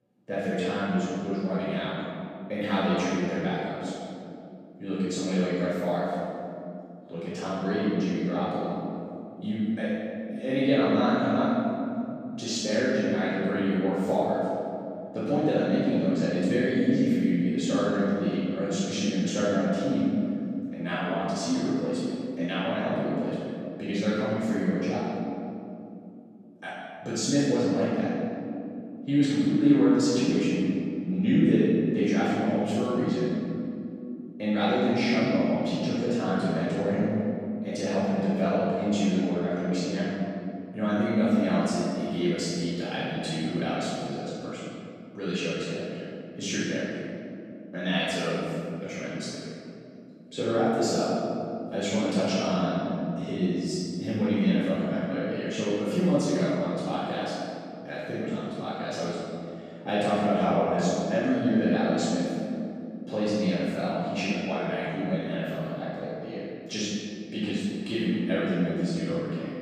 that their time was was running out and how they treated their backups. You look at somebody like Brett Favre. Look at Tom Brady with Jimmy Garoppolo. You I, and again I'm not I'm not disparaging either Brady or Favre. The point that I'm making though is that it's very easy for you to be the starter in the league or excuse me the starter on a team and not want to see your replacement and not want to help your replacement because they're coming for your job. But Smith wasn't like that he was completely aware of the situation, knew that they drafted Mahomes for a reason, and rather than shun Mahomes, he took the time to mentor him and to help him develop into the quarterback that we see now. You know, I think if nothing else it, it gave us a deep dive into who Alex Smith is as a person. Really showed his character, his true character, and that's of a tremendous leader. So to wrap this up, I just want to touch on his him winning the NFL Comeback Player of the Year. So a few months ago on this podcast I think it was on this podcast. I, was, I had talked about how as every year that Alex Smith plays in the NFL, he should automatically win NFL comeback player of the year just because given everything that this dude overcame.